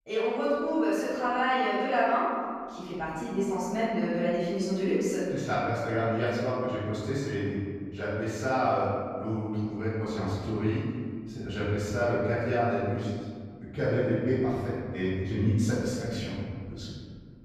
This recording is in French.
Et on retrouve ce travail de la main qui fait partie de l'essence même de, de la définition du luxe. C'est ça. L'Instagram d'hier soir que j'ai posté, les, les... j'appelais ça, euh, vous le trouverez, je crois que c'est un story, j'appelais ça le caviar d'Edmus. Le caviar, les B parfait. Et j'ai mis satisfaction dessous.